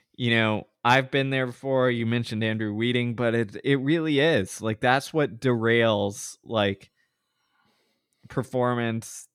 you know, I've been there before. You mentioned Andrew Weeding, but it it really is like that's what derails like performance